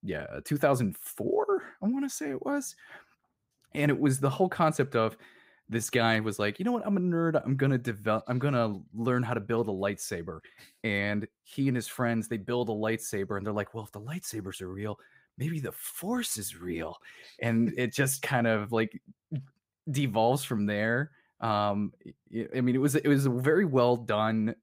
yeah, two thousand four. I want to say it was, and it was the whole concept of this guy was like, you know what, I'm a nerd. I'm gonna develop. I'm gonna learn how to build a lightsaber. And he and his friends they build a lightsaber, and they're like, well, if the lightsabers are real maybe the force is real and it just kind of like devolves from there um i mean it was it was a very well done